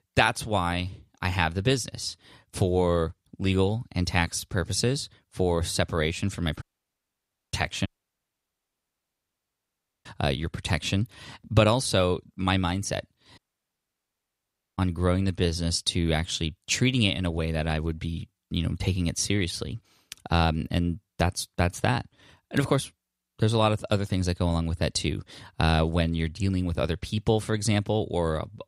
that's why I have the business for legal and tax purposes, for separation from my personal protection. uh, your protection, but also my mindset. on growing the business, to actually treating it in a way that I would be, you know, taking it seriously, um, and that's that's that. And of course, there's a lot of other things that go along with that too. Uh, when you're dealing with other people, for example, or